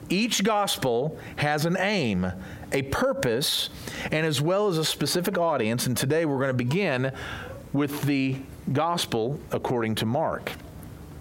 Each gospel has an aim, a purpose, and as well as a specific audience. And today we're going to begin with the gospel according to Mark.